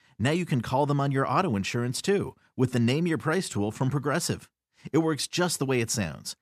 Now you can call them on your auto insurance too with the Name Your Price tool from Progressive. It works just the way it sounds.